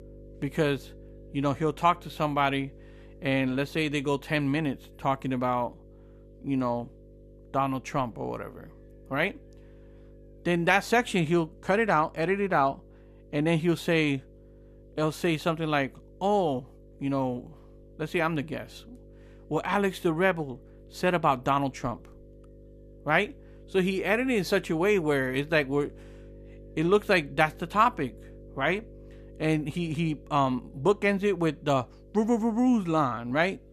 because, you know, he'll talk to somebody and let's say they go 10 minutes talking about. You know, Donald Trump or whatever, right? Then that section he'll cut it out, edit it out, and then he'll say he'll say something like, oh, you know, let's see I'm the guest. Well Alex the rebel said about Donald Trump, right? So he edited it in such a way where it's like we're, it looks like that's the topic, right? And he, he um, bookends it with the Rubero line, right